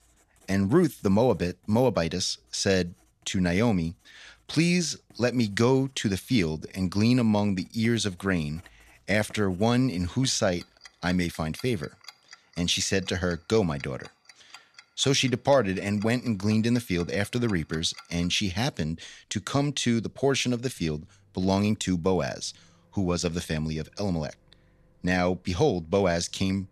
And Ruth, the Moabit- Moabitess, said to Naomi, Please let me go to the field and glean among the ears of grain after one in whose sight I may find favor. And she said to her, Go, my daughter. So she departed and went and gleaned in the field after the reapers and she happened to come to the portion of the field belonging to Boaz who was of the family of Elimelech. Now behold Boaz came